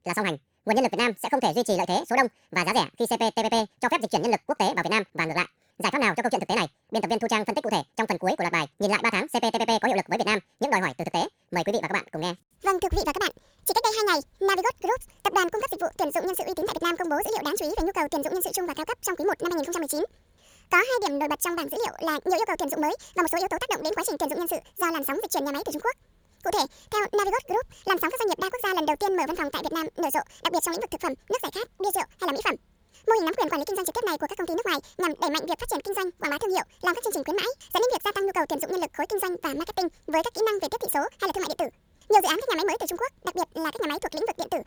là song hành nguồn nhân lực việt nam sẽ không thể duy trì lợi thế số đông và giá rẻ khi cptpp cho phép dịch chuyển nhân lực quốc tế vào việt nam và ngược lại giải pháp nào cho câu chuyện thực tế này biên tập viên thu trang phân tích cụ thể trong phần cuối của loạt bài Nhìn lại 3 tháng CPTPP có hiệu lực với Việt Nam, những đòi hỏi từ thực tế. Mời quý vị và các bạn cùng nghe. Vâng, thưa quý vị và các bạn. Chỉ cách đây 2 ngày, Navigot Group, tập đoàn cung cấp dịch vụ tuyển dụng nhân sự uy tín tại Việt Nam công bố dữ liệu đáng chú ý về nhu cầu tuyển dụng nhân sự chung và cao cấp trong quý 1 năm 2019. Có hai điểm nổi bật trong bảng dữ liệu là nhiều yêu cầu tuyển dụng mới và một số yếu tố tác động đến quá trình tuyển dụng nhân sự do làn sóng dịch chuyển nhà máy từ Trung Quốc. Cụ thể, theo Navigo Group, làn sóng các doanh nghiệp đa quốc gia lần đầu tiên mở văn phòng tại Việt Nam nở rộ, đặc biệt trong lĩnh vực thực phẩm, nước giải khát, bia rượu hay là mỹ phẩm. Mô hình nắm quyền quản lý kinh doanh trực tiếp này của các công ty nước ngoài nhằm đẩy mạnh việc phát triển kinh doanh, quảng bá thương hiệu làm các chương trình khuyến mãi, dẫn đến việc gia tăng nhu cầu tuyển dụng nhân lực khối kinh doanh và marketing với các kỹ năng về tiếp thị số hay là thương mại điện tử. Nhiều dự án các nhà máy mới từ Trung Quốc, đặc biệt là các nhà máy thuộc lĩnh vực điện tử,